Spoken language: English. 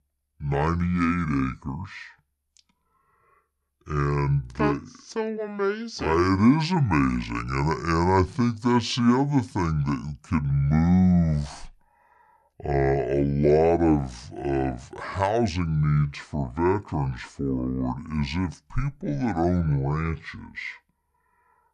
ninety eight acres. And that's they, so amazing. I, it is amazing. And and I think that's the other thing that can move uh, a lot of of housing needs for veterans forward is if people that own ranches